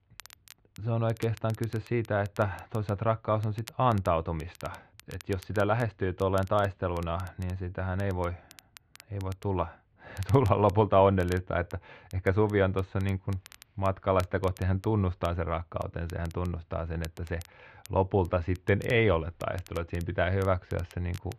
se on oikeastaan kyse siitä, että toisaalta rakkaus on sitten antautumista. Et jos sitä lähestyy tuolleen taisteluna, niin sitähän ei voi, ei voi tulla, tulla, lopulta onnellista. Että ehkä Suvi on tuossa niin sitä kohti, ja hän tunnustaa sen rakkauten, hän tunnustaa sen, että se lopulta sitten ei ole taistelu. siinä pitää hyväksyä se niin kuin